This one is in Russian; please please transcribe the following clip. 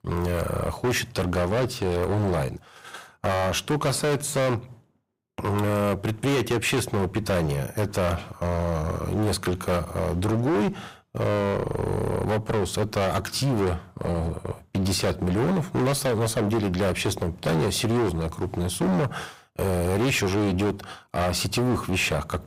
хочет торговать онлайн. Что касается предприятий общественного питания, это несколько другой вопрос: это активы 50 миллионов. На самом деле для общественного питания серьезная крупная сумма. Речь уже идет о сетевых вещах, как